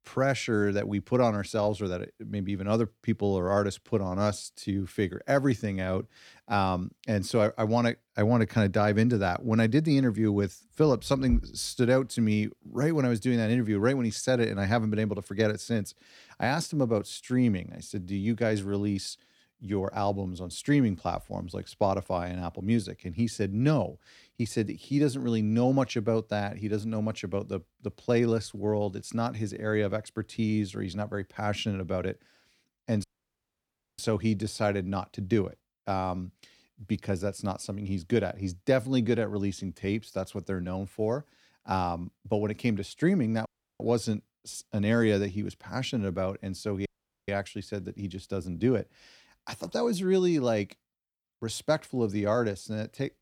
Pressure that we put on ourselves, or that maybe even other people or artists put on us to figure everything out. Um, and so I want to I want to kind of dive into that. When I did the interview with Philip, something stood out to me right when I was doing that interview, right when he said it, and I haven't been able to forget it since. I asked him about streaming. I said, "Do you guys release?" your albums on streaming platforms like Spotify and Apple music. And he said, no, he said that he doesn't really know much about that. He doesn't know much about the, the playlist world. It's not his area of expertise or he's not very passionate about it. And so he decided not to do it um, because that's not something he's good at. He's definitely good at releasing tapes. That's what they're known for. Um, but when it came to streaming, that wasn't an area that he was passionate about. And so he actually said that he just doesn't do it. I thought that was really like, Respectful of the artists, and it,